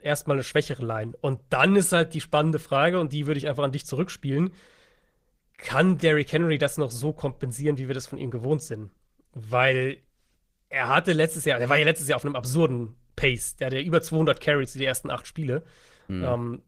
erstmal eine schwächere Line. Und dann ist halt die spannende Frage, und die würde ich einfach an dich zurückspielen. Kann Derrick Henry das noch so kompensieren, wie wir das von ihm gewohnt sind? Weil er hatte letztes Jahr, der war ja letztes Jahr auf einem absurden Pace, der der über 200 Carries in die ersten acht Spiele, mhm. um,